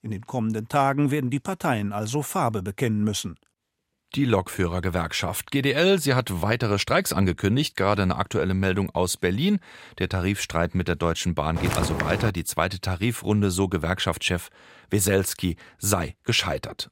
In den kommenden Tagen werden die Parteien also Farbe bekennen müssen. Die Lokführergewerkschaft GdL, sie hat weitere Streiks angekündigt, gerade eine aktuelle Meldung aus Berlin. Der Tarifstreit mit der Deutschen Bahn geht also weiter, die zweite Tarifrunde, so Gewerkschaftschef Weselski, sei gescheitert.